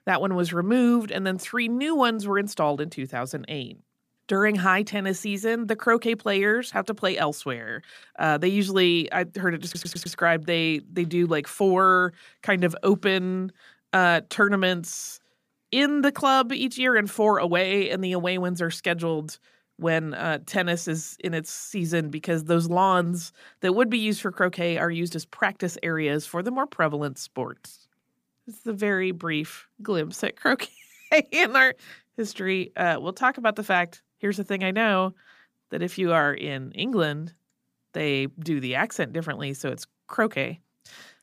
That one was removed and then three new ones were installed in 2008. During high tennis season, the croquet players have to play elsewhere. Uh, they usually I heard it described they they do like four kind of open uh tournaments in the club each year and four away and the away ones are scheduled when uh, tennis is in its season because those lawns that would be used for croquet are used as practice areas for the more prevalent sports. This is a very brief glimpse at croquet in our history. Uh, we'll talk about the fact, here's the thing I know, that if you are in England, they do the accent differently, so it's croquet